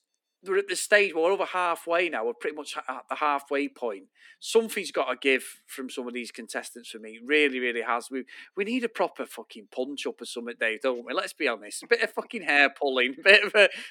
we're at the stage we're over halfway now, we're pretty much at the halfway point. Something's got to give from some of these contestants for me. It really, really has. We we need a proper fucking punch up or summit day, don't we? Let's be honest. A bit of fucking hair pulling, a bit of a,